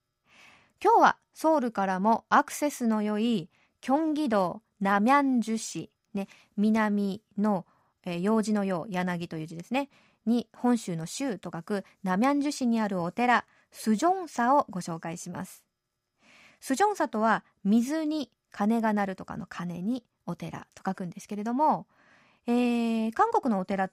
今日はソウルからもアクセスの良い京畿道南苑樹市南南のえー、用字のよう柳」という字ですねに本州の州と書く寺にあるお寺スジョンサをご紹介しますスジョンサとは水に鐘が鳴るとかの鐘にお寺と書くんですけれどもえー、韓国のお寺っ